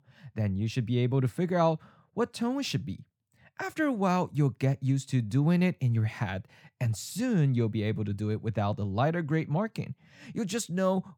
then you should be able to figure out what tone it should be. After a while, you'll get used to doing it in your head, and soon you'll be able to do it without the lighter gray marking. You'll just know